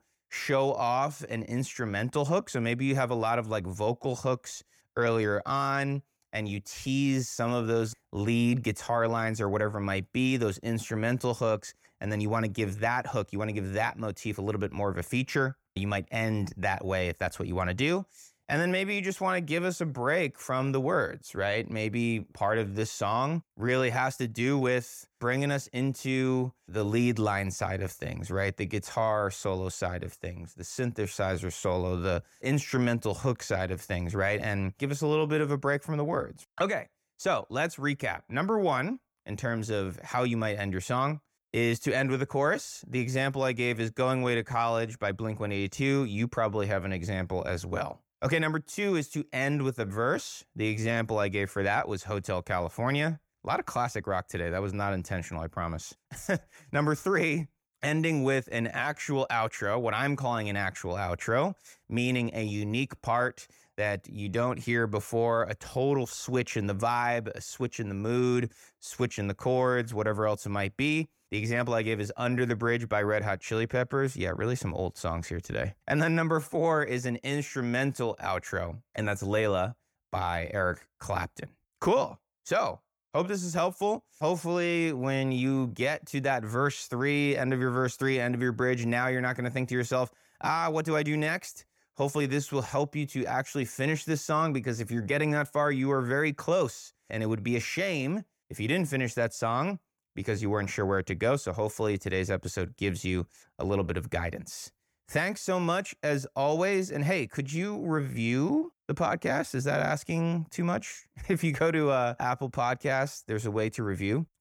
show off an instrumental hook. So maybe you have a lot of like vocal hooks earlier on and you tease some of those lead guitar lines or whatever it might be, those instrumental hooks. And then you wanna give that hook, you wanna give that motif a little bit more of a feature. You might end that way if that's what you want to do. And then maybe you just want to give us a break from the words, right? Maybe part of this song really has to do with bringing us into the lead line side of things, right? The guitar solo side of things, the synthesizer solo, the instrumental hook side of things, right? And give us a little bit of a break from the words. Okay, so let's recap. Number one, in terms of how you might end your song, is to end with a chorus the example i gave is going away to college by blink 182 you probably have an example as well okay number two is to end with a verse the example i gave for that was hotel california a lot of classic rock today that was not intentional i promise number three ending with an actual outro what i'm calling an actual outro meaning a unique part that you don't hear before a total switch in the vibe a switch in the mood switch in the chords whatever else it might be the example I gave is Under the Bridge by Red Hot Chili Peppers. Yeah, really some old songs here today. And then number four is an instrumental outro, and that's Layla by Eric Clapton. Cool. So, hope this is helpful. Hopefully, when you get to that verse three, end of your verse three, end of your bridge, now you're not gonna think to yourself, ah, what do I do next? Hopefully, this will help you to actually finish this song because if you're getting that far, you are very close. And it would be a shame if you didn't finish that song. Because you weren't sure where to go, so hopefully today's episode gives you a little bit of guidance. Thanks so much, as always. And hey, could you review the podcast? Is that asking too much? If you go to uh, Apple Podcasts, there's a way to review.